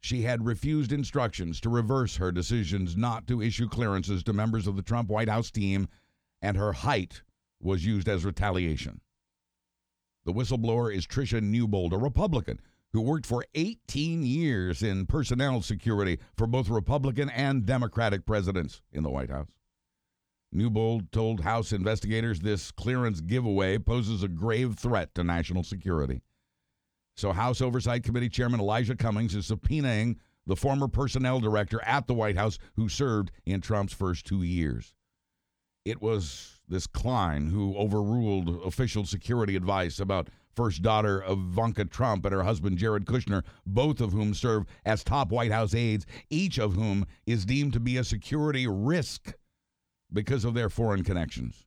She had refused instructions to reverse her decisions not to issue clearances to members of the Trump White House team, and her height was used as retaliation. The whistleblower is Tricia Newbold, a Republican who worked for 18 years in personnel security for both Republican and Democratic presidents in the White House. Newbold told House investigators this clearance giveaway poses a grave threat to national security. So, House Oversight Committee Chairman Elijah Cummings is subpoenaing the former personnel director at the White House who served in Trump's first two years. It was this Klein who overruled official security advice about first daughter Ivanka Trump and her husband Jared Kushner, both of whom serve as top White House aides, each of whom is deemed to be a security risk because of their foreign connections.